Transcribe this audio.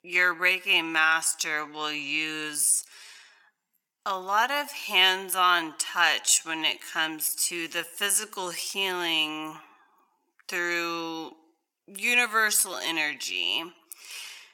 your Reiki master will use. A lot of hands on touch when it comes to the physical healing through universal energy.